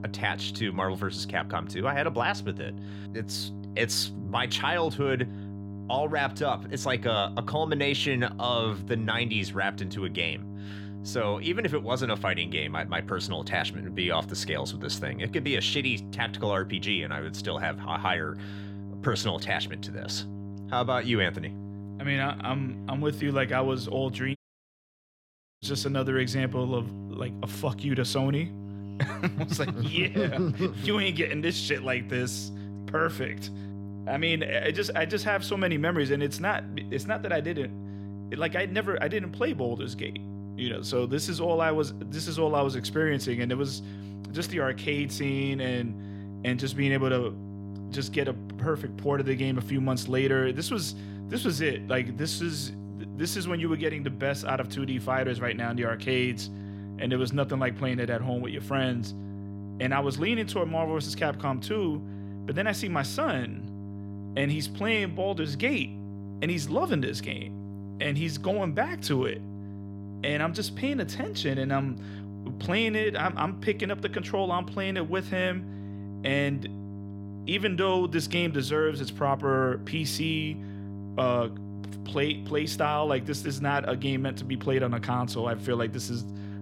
attached to Marvel vs. Capcom 2. I had a blast with it. It's, it's my childhood all wrapped up. It's like a, a culmination of the 90s wrapped into a game. So even if it wasn't a fighting game, I, my personal attachment would be off the scales with this thing. It could be a shitty tactical RPG, and I would still have a higher personal attachment to this. How about you, Anthony? I mean, I'm I'm with you. Like I was all Dreamcast, was just another example of like a fuck you to Sony. I was like, yeah, you ain't getting this shit like this. Perfect. I mean, I just I just have so many memories. And it's not it's not that I didn't like I never I didn't play Boulders Gate, you know. So this is all I was this is all I was experiencing, and it was just the arcade scene and and just being able to just get a perfect port of the game a few months later this was this was it like this is this is when you were getting the best out of 2d fighters right now in the arcades and there was nothing like playing it at home with your friends and i was leaning toward marvel vs capcom 2 but then i see my son and he's playing Baldur's gate and he's loving this game and he's going back to it and i'm just paying attention and i'm playing it i'm, I'm picking up the control i'm playing it with him and even though this game deserves its proper PC uh, play play style, like this is not a game meant to be played on a console. I feel like this is